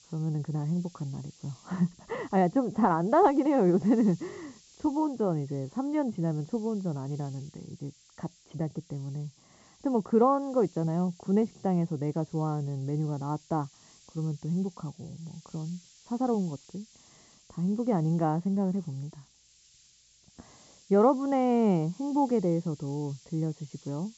그러면은 그날 행복한 날이고요. 아, 좀잘안 당하긴 해요. 요새는. 초본전 이제, 3년 지나면 초본전 아니라는데, 이제, 갓 지났기 때문에. 하여튼 뭐 그런 거 있잖아요. 군내 식당에서 내가 좋아하는 메뉴가 나왔다. 그러면 또 행복하고, 뭐 그런 사사로운 것들. 다 행복이 아닌가 생각을 해봅니다. 여러분의 행복에 대해서도 들려주시고요.